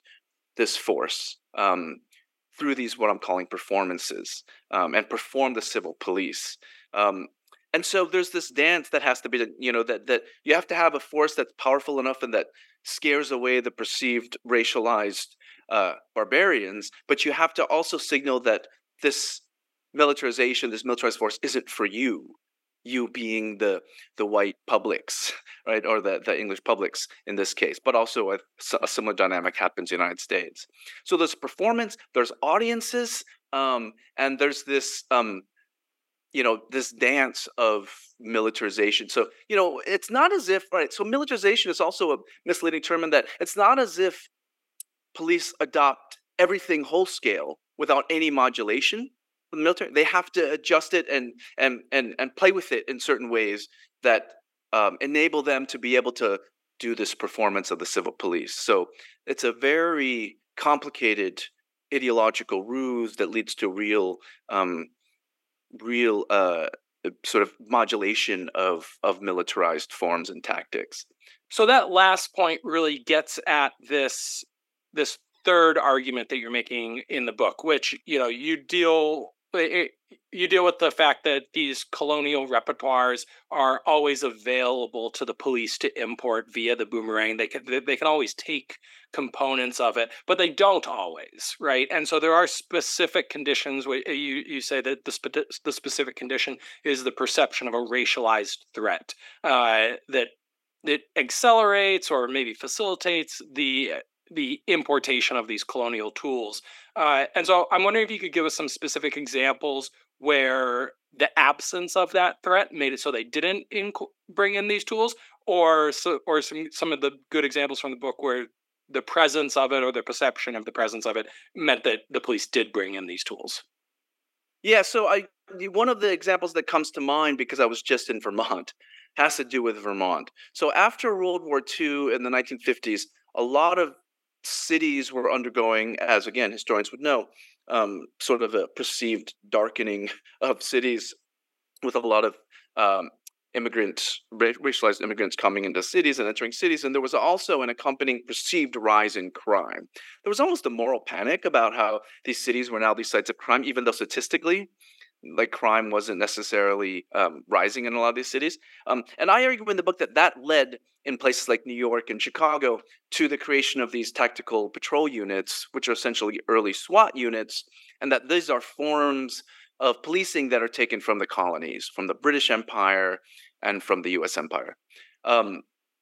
this force um, through these what I'm calling performances um, and perform the civil police. Um, and so there's this dance that has to be, you know, that that you have to have a force that's powerful enough and that scares away the perceived racialized uh, barbarians, but you have to also signal that this militarization, this militarized force, isn't for you, you being the the white publics right, or the, the english publics in this case but also a, a similar dynamic happens in the united states so there's performance there's audiences um, and there's this um, you know this dance of militarization so you know it's not as if right so militarization is also a misleading term in that it's not as if police adopt everything whole scale without any modulation the military they have to adjust it and and and, and play with it in certain ways that um, enable them to be able to do this performance of the civil police. So it's a very complicated ideological ruse that leads to real, um, real uh, sort of modulation of of militarized forms and tactics. So that last point really gets at this this third argument that you're making in the book, which you know you deal. It, it, you deal with the fact that these colonial repertoires are always available to the police to import via the boomerang. They can, they can always take components of it, but they don't always, right? And so there are specific conditions. where You, you say that the, spe- the specific condition is the perception of a racialized threat uh, that it accelerates or maybe facilitates the, the importation of these colonial tools. Uh, and so I'm wondering if you could give us some specific examples. Where the absence of that threat made it so they didn't inc- bring in these tools, or so, or some, some of the good examples from the book where the presence of it or the perception of the presence of it meant that the police did bring in these tools. Yeah, so I one of the examples that comes to mind because I was just in Vermont has to do with Vermont. So after World War II in the 1950s, a lot of cities were undergoing, as again historians would know um sort of a perceived darkening of cities with a lot of um immigrants racialized immigrants coming into cities and entering cities and there was also an accompanying perceived rise in crime there was almost a moral panic about how these cities were now these sites of crime even though statistically like crime wasn't necessarily um, rising in a lot of these cities. Um, and I argue in the book that that led in places like New York and Chicago to the creation of these tactical patrol units, which are essentially early SWAT units, and that these are forms of policing that are taken from the colonies, from the British Empire, and from the US Empire. Um,